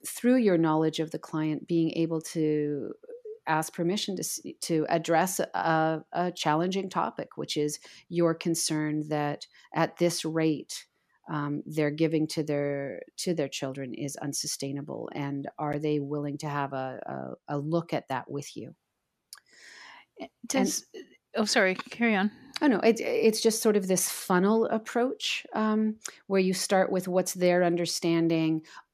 through your knowledge of the client being able to ask permission to to address a, a challenging topic which is your concern that at this rate um, they're giving to their to their children is unsustainable and are they willing to have a, a, a look at that with you and, Does- Oh, sorry, carry on. Oh, no, it, it's just sort of this funnel approach um, where you start with what's their understanding.